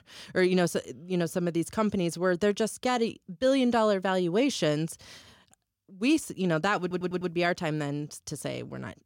or you know so, you know some of these companies where they're just getting billion dollar valuations we you know that would be our time then to say we're not